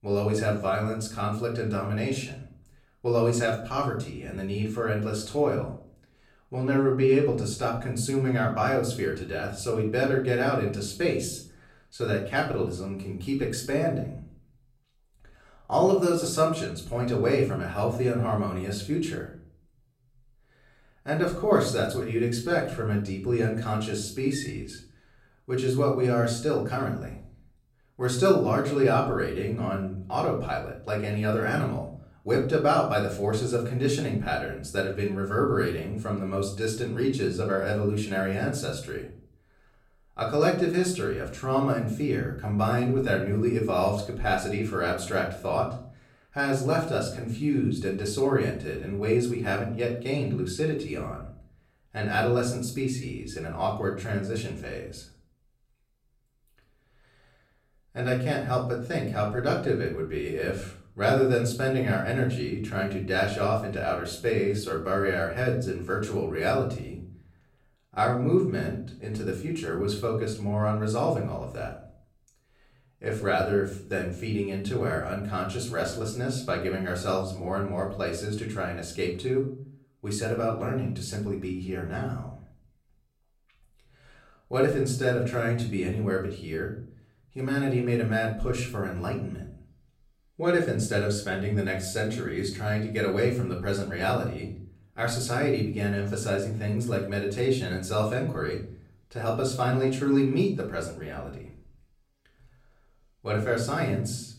we'll always have violence, conflict and domination. We'll always have poverty and the need for endless toil. We'll never be able to stop consuming our biosphere to death, so we'd better get out into space so that capitalism can keep expanding. All of those assumptions point away from a healthy and harmonious future. And of course, that's what you'd expect from a deeply unconscious species, which is what we are still currently. We're still largely operating on autopilot like any other animal. Whipped about by the forces of conditioning patterns that have been reverberating from the most distant reaches of our evolutionary ancestry. A collective history of trauma and fear, combined with our newly evolved capacity for abstract thought, has left us confused and disoriented in ways we haven't yet gained lucidity on, an adolescent species in an awkward transition phase. And I can't help but think how productive it would be if, Rather than spending our energy trying to dash off into outer space or bury our heads in virtual reality, our movement into the future was focused more on resolving all of that. If rather f- than feeding into our unconscious restlessness by giving ourselves more and more places to try and escape to, we set about learning to simply be here now? What if instead of trying to be anywhere but here, humanity made a mad push for enlightenment? What if instead of spending the next centuries trying to get away from the present reality, our society began emphasizing things like meditation and self-enquiry to help us finally truly meet the present reality? What if our science